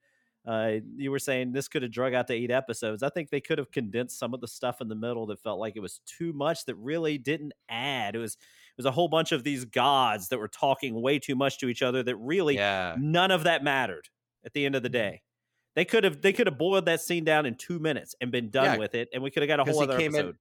uh, you were saying this could have drug out to eight episodes. I think they could have condensed some of the stuff in the middle that felt like it was too much. That really didn't add. It was it was a whole bunch of these gods that were talking way too much to each other. That really yeah. none of that mattered at the end of the day. They could have they could have boiled that scene down in two minutes and been done yeah, with it. And we could have got a whole other came episode.